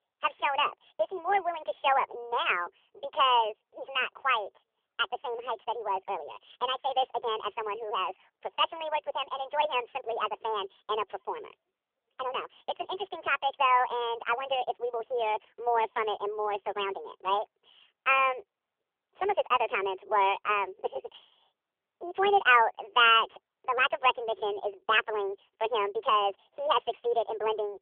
have shown up. Is he more willing to show up now because he's not quite at the same heights that he was earlier? And I say this again as someone who has professionally worked with him and enjoy him simply as a fan and a performer. I don't know. It's an interesting topic though, and I wonder if we will hear more from it and more surrounding it, right? Um, some of his other comments were um, he pointed out that the lack of recognition is baffling. For him, because he has succeeded in blending